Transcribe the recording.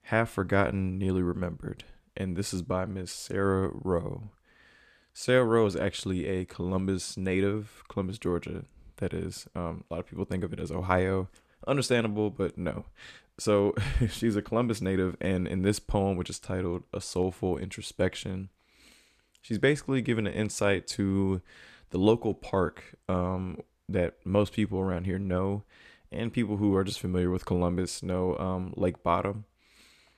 Half Forgotten, Nearly Remembered. And this is by Miss Sarah Rowe. Sarah Rowe is actually a Columbus native, Columbus, Georgia. That is, um, a lot of people think of it as Ohio. Understandable, but no. So she's a Columbus native, and in this poem, which is titled A Soulful Introspection, she's basically given an insight to the local park um, that most people around here know, and people who are just familiar with Columbus know um, Lake Bottom.